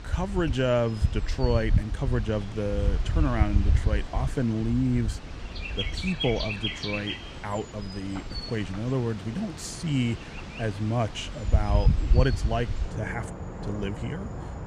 coverage of detroit and coverage of the turnaround in detroit often leaves the people of detroit out of the equation. In other words, we don't see as much about what it's like to have to live here,